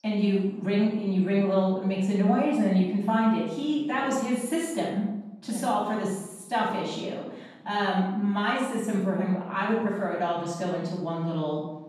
And you ring and you ring a little, it makes a noise, and then you can find it. He that was his system to yeah. solve for the stuff issue. Um, my system for him, I would prefer it all just go into one little